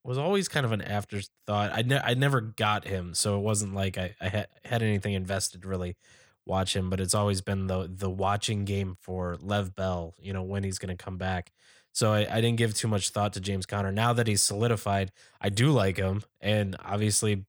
was always kind of an afterthought. I ne- I never got him, so it wasn't like I, I ha- had anything invested really, watch him. But it's always been the the watching game for Lev Bell. You know when he's going to come back. So I, I didn't give too much thought to James Conner. Now that he's solidified, I do like him, and obviously